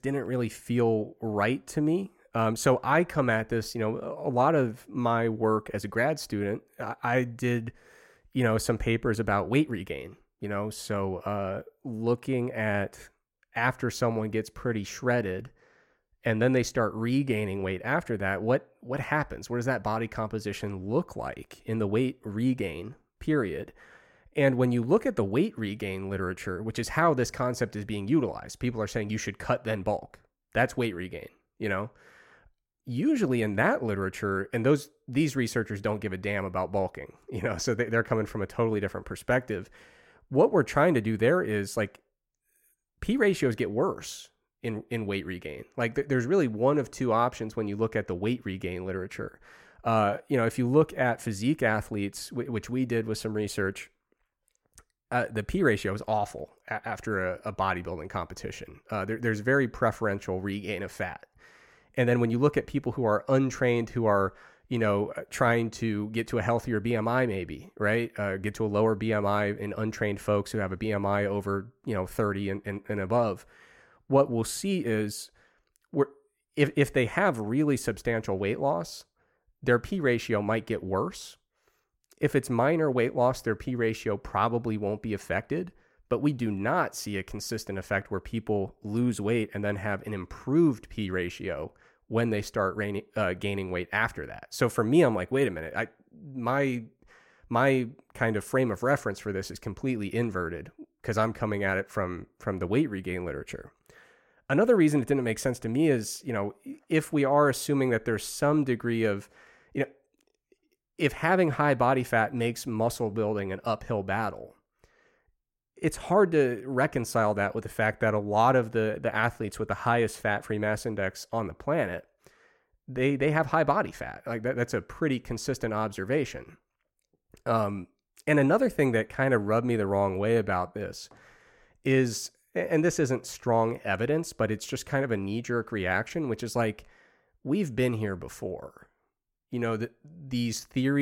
didn't really feel right to me. Um, so, I come at this, you know, a lot of my work as a grad student, I, I did, you know, some papers about weight regain, you know, so uh, looking at after someone gets pretty shredded. And then they start regaining weight after that. What what happens? What does that body composition look like in the weight regain period? And when you look at the weight regain literature, which is how this concept is being utilized, people are saying you should cut, then bulk. That's weight regain, you know? Usually in that literature, and those these researchers don't give a damn about bulking, you know, so they're coming from a totally different perspective. What we're trying to do there is like P ratios get worse in in weight regain like th- there's really one of two options when you look at the weight regain literature uh, you know if you look at physique athletes w- which we did with some research uh, the p ratio is awful after a, a bodybuilding competition uh, there, there's very preferential regain of fat and then when you look at people who are untrained who are you know trying to get to a healthier bmi maybe right uh, get to a lower bmi in untrained folks who have a bmi over you know 30 and, and, and above what we'll see is if, if they have really substantial weight loss, their P ratio might get worse. If it's minor weight loss, their P ratio probably won't be affected. But we do not see a consistent effect where people lose weight and then have an improved P ratio when they start re- uh, gaining weight after that. So for me, I'm like, wait a minute. I, my, my kind of frame of reference for this is completely inverted because I'm coming at it from, from the weight regain literature. Another reason it didn't make sense to me is, you know, if we are assuming that there's some degree of, you know, if having high body fat makes muscle building an uphill battle, it's hard to reconcile that with the fact that a lot of the the athletes with the highest fat-free mass index on the planet, they they have high body fat. Like that, that's a pretty consistent observation. Um, and another thing that kind of rubbed me the wrong way about this is. And this isn't strong evidence, but it's just kind of a knee-jerk reaction, which is like, we've been here before, you know. The, these